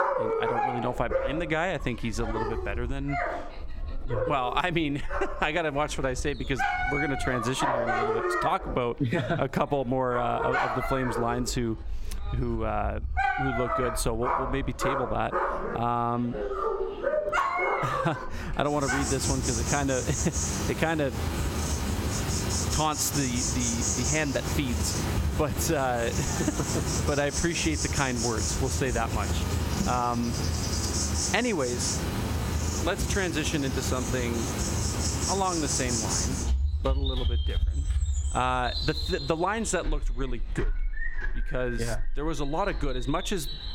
and I don't really know if I blame the guy, I think he's a little bit better than, yeah. Well, I mean, I gotta watch what I say because we're gonna transition here in a little bit to talk about a couple more uh, of, of the Flames lines who who uh. Who look good, so we'll, we'll maybe table that. Um, I don't want to read this one because it kind of it kind of taunts the, the the hand that feeds but uh, but I appreciate the kind words. We'll say that much. Um, anyways, let's transition into something along the same line, but a little bit different. Uh, the th- The lines that looked really good because yeah. there was a lot of good as much as